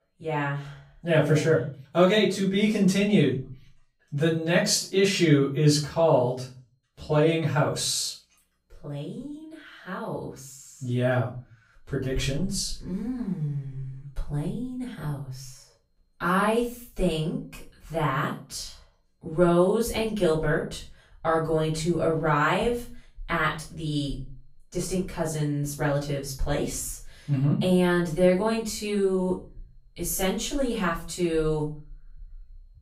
Yeah. Yeah, oh, for yeah. sure. Okay, to be continued, the next issue is called Playing House. Playing House. Yeah. Predictions. Mm, plain house. I think that Rose and Gilbert are going to arrive at the distant cousin's relative's place, mm-hmm. and they're going to essentially have to